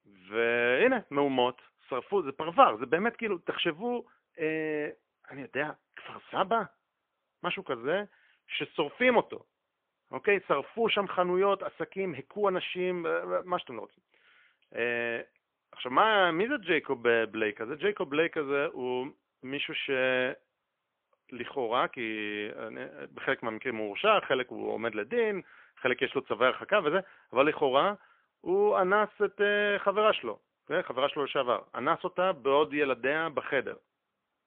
והנה, מהומות, שרפו, זה פרבר, זה באמת כאילו, תחשבו, אה, אני יודע, כפר סבא? משהו כזה, ששורפים אותו. אוקיי? Okay, שרפו שם חנויות, עסקים, הכו אנשים, מה שאתם לא רוצים. Uh, עכשיו, מה, מי זה ג'ייקוב בלייק הזה? ג'ייקוב בלייק הזה הוא מישהו שלכאורה, כי אני, בחלק מהמקרים הוא הורשע, חלק הוא עומד לדין, חלק יש לו צווי הרחקה וזה, אבל לכאורה הוא אנס את uh, חברה שלו, okay? חברה שלו לשעבר. אנס אותה בעוד ילדיה בחדר,